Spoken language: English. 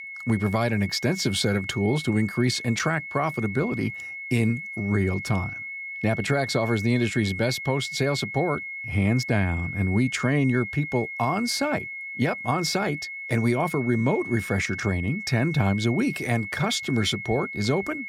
We provide an extensive set of tools to increase and track profitability in real time. NapaTrax offers the industry's best post-sale support hands down, and we train your people on-site. Yep, on-site. And we offer remote refresher training 10 times a week, and customer support is open